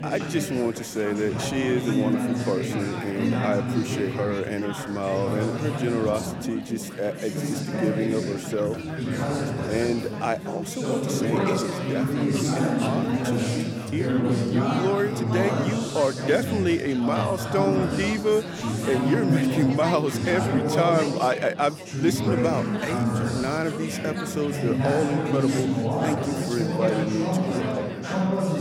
I just want to say that she is a wonderful person and I appreciate her and her smile and her generosity just it's just the giving of herself and i also want to say it is definitely an honor to be here with you gloria today you are definitely a milestone diva and you're making miles every time I, I, i've listened to about eight or nine of these episodes they're all incredible thank you for inviting me to be a part of it